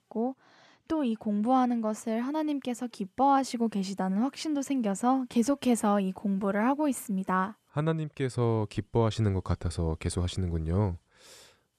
또이 공부하는 것을 하나님께서 기뻐하시고 계시다는 확신도 생겨서 계속해서 이 공부를 하고 있습니다. 하나님께서 기뻐하시는 것 같아서 계속하시는군요.